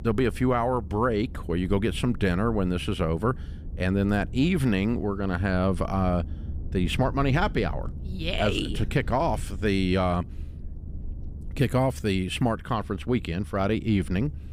there'll be a few hour break where you go get some dinner when this is over, and then that evening we're going to have uh, the Smart Money Happy Hour, as, to kick off the uh, kick off the Smart Conference weekend Friday evening.